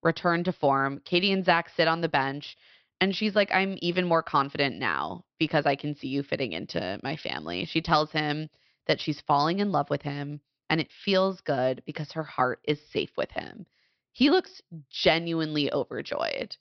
return to form. Katie and Zach sit on the bench, and she's like, I'm even more confident now because I can see you fitting into my family. She tells him that she's falling in love with him, and it feels good because her heart is safe with him. He looks genuinely overjoyed,